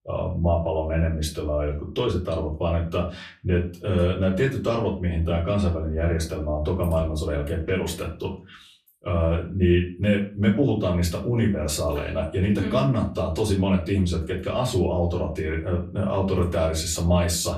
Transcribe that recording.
maapallon enemmistöllä on jotkut toiset arvot, vaan että, että, että nämä tietyt arvot, mihin tämä kansainvälinen järjestelmä on toka maailmansodan jälkeen perustettu, niin ne, me puhutaan niistä universaaleina. Ja niitä hmm. kannattaa tosi monet ihmiset, ketkä asuvat autorati- autoritaarisissa maissa